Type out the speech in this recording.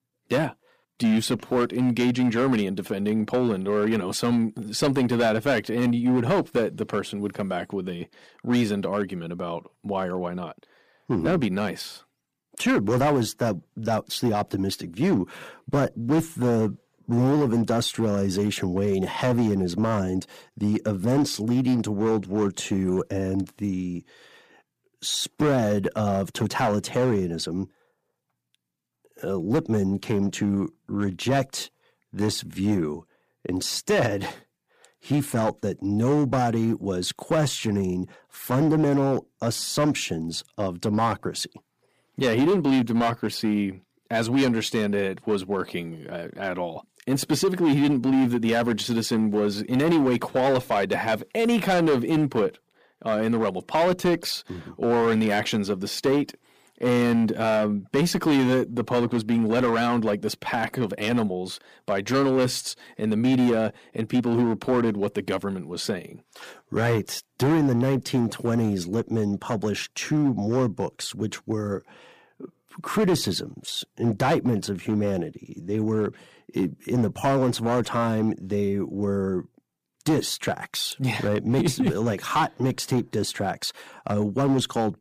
Yeah. Do you support engaging Germany and defending Poland or, you know, some, something to that effect? And you would hope that the person would come back with a reasoned argument about why or why not. Mm-hmm. That would be nice. Sure. Well, that was that that's the optimistic view. But with the role of industrialization weighing heavy in his mind, the events leading to World War II and the spread of totalitarianism. Uh, Lippmann came to reject this view. Instead, he felt that nobody was questioning fundamental assumptions of democracy. Yeah, he didn't believe democracy, as we understand it, was working uh, at all. And specifically, he didn't believe that the average citizen was in any way qualified to have any kind of input uh, in the realm of politics mm-hmm. or in the actions of the state. And um, basically, the the public was being led around like this pack of animals by journalists and the media and people who reported what the government was saying. Right during the 1920s, Lippmann published two more books, which were criticisms, indictments of humanity. They were, in the parlance of our time, they were dis tracks, yeah. right, Mixed, like hot mixtape diss tracks. Uh, one was called.